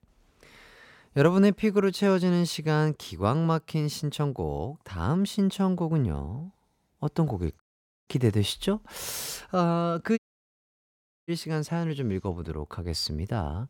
여러분의 픽으로 채워지는 시간 기광막힌 신청곡 다음 신청곡은요 어떤 곡일까요? 기대되시죠? 아, 그 실시간 사연을 좀 읽어보도록 하겠습니다.